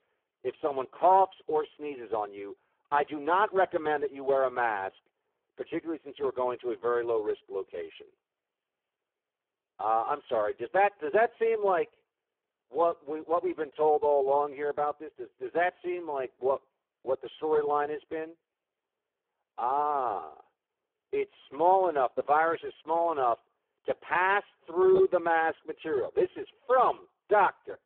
if someone coughs or sneezes on you. i do not recommend that you wear a mask particularly since you are going to a very low risk location uh, i'm sorry does that does that seem like. What we, what we've been told all along here about this, does does that seem like what what the storyline has been? Ah, it's small enough. The virus is small enough to pass through the mask material. This is from Dr.